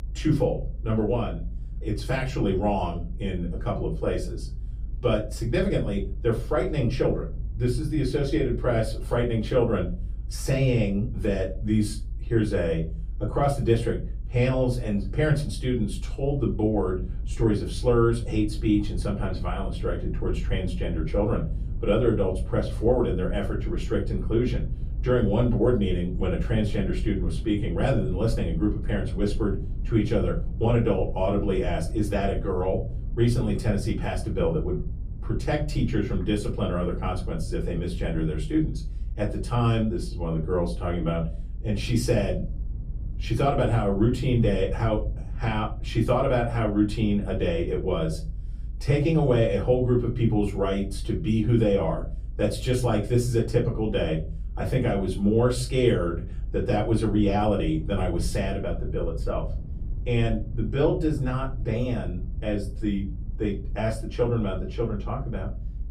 twofold. Number one, it's factually wrong in a couple of places, but significantly, they're frightening children. This is the Associated Press frightening children saying that these, here's a, across the district, panels and parents and students told the board stories of slurs, hate speech, and sometimes violence directed towards transgender children. But other adults pressed forward in their effort to restrict inclusion. During one board meeting, when a transgender student was speaking, rather than listening, a group of parents whispered to each other. One adult audibly asked, Is that a girl? Recently, Tennessee passed a bill that would protect teachers from discipline or other consequences if they misgender their students. At the time, this is one of the girls I'm talking about, and she said, she thought about how a routine day, how, how, she thought about how routine a day it was, taking away a whole group of people's rights to be who they are. That's just like this is a typical day. I think I was more scared that that was a reality than I was sad about the bill itself. And the bill does not ban as the, they ask the children about the children talk about